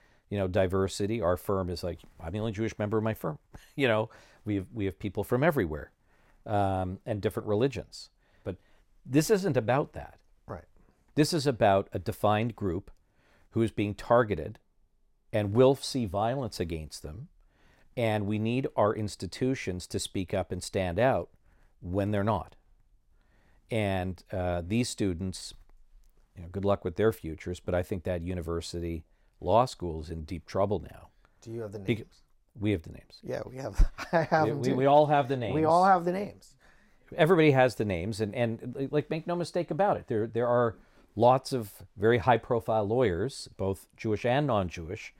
you know, diversity. Our firm is like, I'm the only Jewish member of my firm. you know, we have, we have people from everywhere um, and different religions, but this isn't about that. Right. This is about a defined group who is being targeted and will see violence against them and we need our institutions to speak up and stand out when they're not. And uh, these students, you know, good luck with their futures. But I think that university law school is in deep trouble now. Do you have the names? We have the names. Yeah, we have. I have. We, them we, too. we all have the names. We all have the names. Everybody has the names, and and like make no mistake about it. There there are lots of very high profile lawyers, both Jewish and non Jewish,